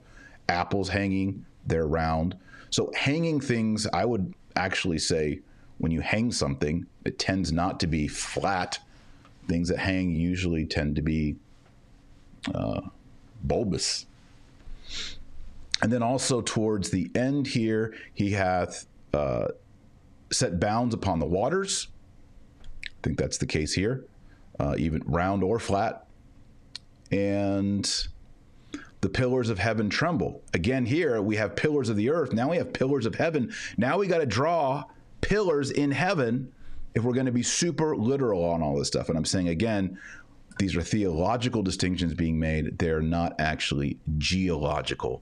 apples hanging, they're round. So, hanging things, I would actually say when you hang something, it tends not to be flat. Things that hang usually tend to be uh, bulbous. And then, also towards the end here, he hath uh, set bounds upon the waters. I think that's the case here, uh, even round or flat. And the pillars of heaven tremble again here we have pillars of the earth now we have pillars of heaven now we got to draw pillars in heaven if we're going to be super literal on all this stuff and i'm saying again these are theological distinctions being made they're not actually geological